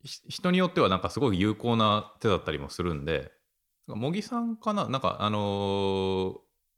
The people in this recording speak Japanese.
うん、人によってはなんかすごい有効な手だったりもするんで茂木さんかな,なんかあのー